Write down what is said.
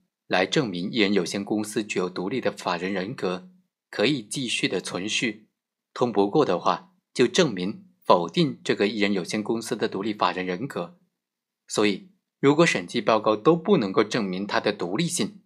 来证明艺人有限公司具有独立的法人人格，可以继续的存续。通不过的话，就证明。否定这个艺人有限公司的独立法人人格，所以如果审计报告都不能够证明他的独立性